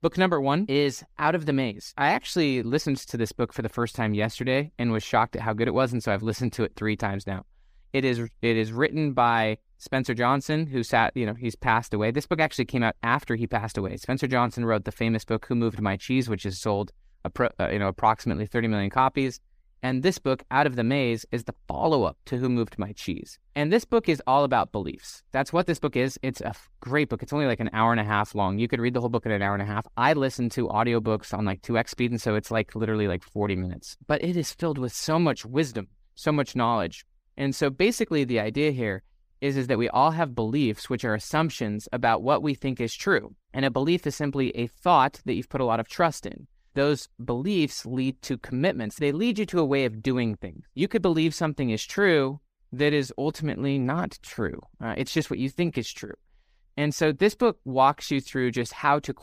Book number one is Out of the Maze. I actually listened to this book for the first time yesterday and was shocked at how good it was, and so I've listened to it three times now. It is it is written by. Spencer Johnson, who sat, you know, he's passed away. This book actually came out after he passed away. Spencer Johnson wrote the famous book, Who Moved My Cheese, which has sold, appro- uh, you know, approximately 30 million copies. And this book, Out of the Maze, is the follow up to Who Moved My Cheese. And this book is all about beliefs. That's what this book is. It's a f- great book. It's only like an hour and a half long. You could read the whole book in an hour and a half. I listen to audiobooks on like 2x speed. And so it's like literally like 40 minutes, but it is filled with so much wisdom, so much knowledge. And so basically, the idea here, is is that we all have beliefs which are assumptions about what we think is true and a belief is simply a thought that you've put a lot of trust in those beliefs lead to commitments they lead you to a way of doing things you could believe something is true that is ultimately not true uh, it's just what you think is true and so this book walks you through just how to